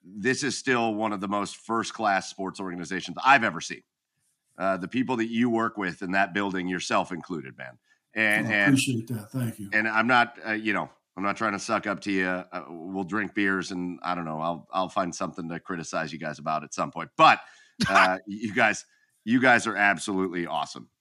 this is still one of the most first class sports organizations I've ever seen. Uh, the people that you work with in that building, yourself included, man. And, oh, I and appreciate that. Thank you. And I'm not, uh, you know, I'm not trying to suck up to you. Uh, we'll drink beers, and I don't know. I'll I'll find something to criticize you guys about at some point. But uh, you guys, you guys are absolutely awesome.